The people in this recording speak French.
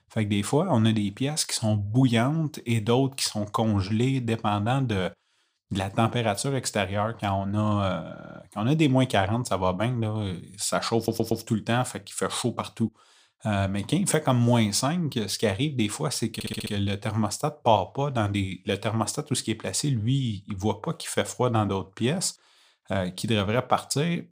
Fait que des fois, on a des pièces qui sont bouillantes et d'autres qui sont congelées, dépendant de, de la température extérieure. Quand on a, euh, quand on a des moins 40, ça va bien, ça chauffe tout le temps, fait qu'il fait chaud partout. Euh, mais quand il fait comme moins 5, ce qui arrive des fois, c'est que le thermostat ne part pas dans des. Le thermostat, tout ce qui est placé, lui, il voit pas qu'il fait froid dans d'autres pièces, euh, qu'il devrait partir,